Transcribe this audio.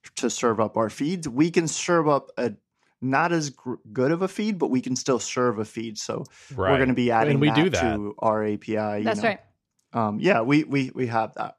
to serve up our feeds. We can serve up a not as gr- good of a feed, but we can still serve a feed. So right. we're going to be adding I mean, we that, do that to our API. You that's know. right. Um, yeah, we we we have that.